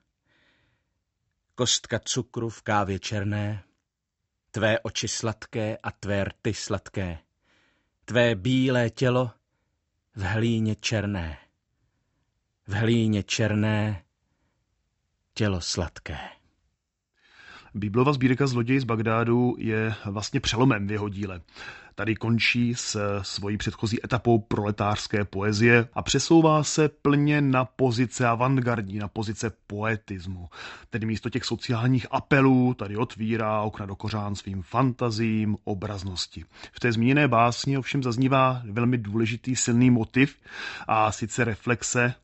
Kostka cukru v kávě černé, tvé oči sladké a tvé rty sladké, tvé bílé tělo v hlíně černé v hlíně černé, tělo sladké. Bíblova sbírka zloději z Bagdádu je vlastně přelomem v jeho díle. Tady končí s svojí předchozí etapou proletářské poezie a přesouvá se plně na pozice avantgardní, na pozice poetismu. Tedy místo těch sociálních apelů tady otvírá okna do kořán svým fantazím, obraznosti. V té zmíněné básni ovšem zaznívá velmi důležitý silný motiv a sice reflexe